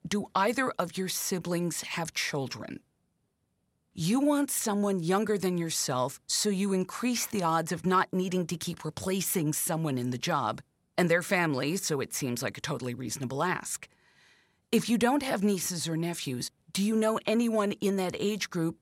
do either of your siblings have children? You want someone younger than yourself, so you increase the odds of not needing to keep replacing someone in the job and their family, so it seems like a totally reasonable ask. If you don't have nieces or nephews, do you know anyone in that age group